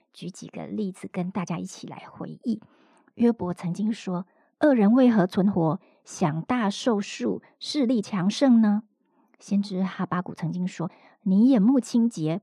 举几个例子跟大家一起来回忆。约伯曾经说：“恶人为何存活，想大受数，势力强盛呢？”先知哈巴古曾经说：“你眼目清洁